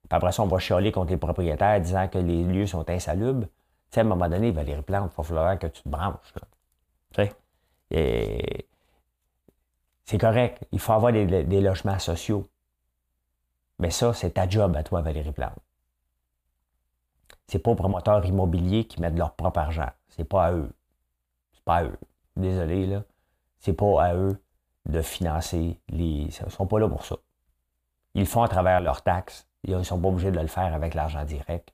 Puis après ça, on va chialer contre les propriétaires disant que les lieux sont insalubres. Tu sais, à un moment donné, il va les replanter, il va falloir que tu te branches, Tu sais? Et c'est correct. Il faut avoir des, des logements sociaux. Mais ça, c'est ta job à toi, Valérie Plante. C'est pas aux promoteurs immobiliers qui mettent leur propre argent. C'est pas à eux. C'est pas à eux. Désolé, là. C'est pas à eux de financer les. Ils sont pas là pour ça. Ils le font à travers leurs taxes. Ils ne sont pas obligés de le faire avec l'argent direct.